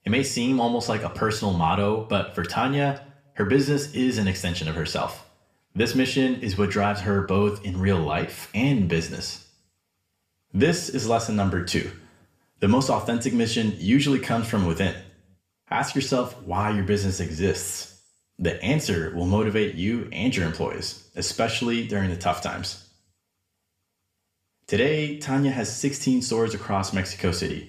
It may seem almost like a personal motto, but for Tanya, her business is an extension of herself. This mission is what drives her both in real life and in business. This is lesson number two. The most authentic mission usually comes from within. Ask yourself why your business exists. The answer will motivate you and your employees, especially during the tough times. Today, Tanya has 16 stores across Mexico City.